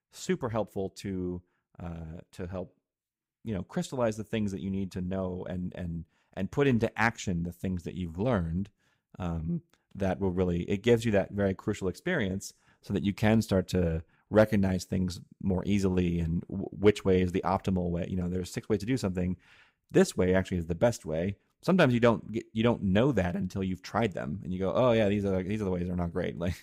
super helpful to uh, to help you know crystallize the things that you need to know and and and put into action the things that you've learned um, that will really it gives you that very crucial experience so that you can start to recognize things more easily and w- which way is the optimal way you know there's six ways to do something. This way actually is the best way. Sometimes you don't get, you don't know that until you've tried them and you go oh yeah these are these are the ways that are not great like